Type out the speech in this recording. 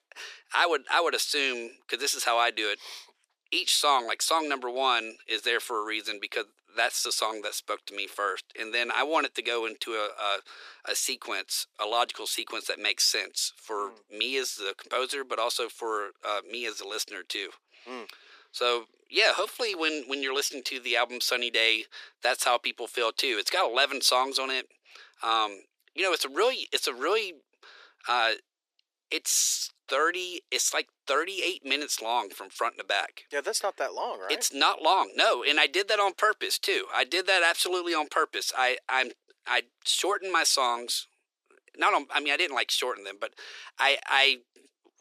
i would i would assume because this is how i do it each song, like song number one, is there for a reason because that's the song that spoke to me first. And then I want it to go into a a, a sequence, a logical sequence that makes sense for mm. me as the composer, but also for uh, me as a listener, too. Mm. So, yeah, hopefully, when, when you're listening to the album Sunny Day, that's how people feel, too. It's got 11 songs on it. Um, you know, it's a really, it's a really, uh, it's, 30 it's like 38 minutes long from front to back yeah that's not that long right it's not long no and i did that on purpose too i did that absolutely on purpose i i'm i shortened my songs not on, i mean i didn't like shorten them but i i